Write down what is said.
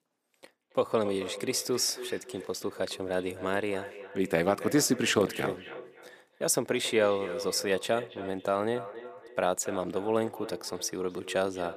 Pochváľujem Ježiš Kristus, všetkým poslucháčom Rádio Mária. Vítaj Vládko, ty si prišiel Ja som prišiel zo sviača momentálne, práce mám dovolenku, tak som si urobil čas a